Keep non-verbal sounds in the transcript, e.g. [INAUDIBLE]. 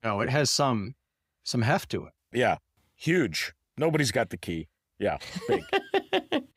know, it has some, some heft to it yeah huge nobody's got the key yeah big [LAUGHS]